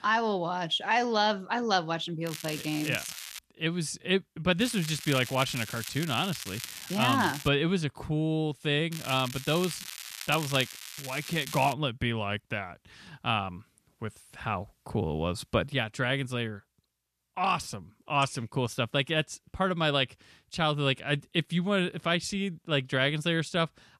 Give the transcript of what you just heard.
I will watch I love I love watching people play games yeah it was it but this would just be like watching a cartoon honestly yeah um, but it was a cool thing um but those that was like why can't gauntlet be like that um with how cool it was, but yeah, Dragonslayer, awesome, awesome, cool stuff. Like that's part of my like childhood. Like I, if you want, if I see like Dragonslayer stuff,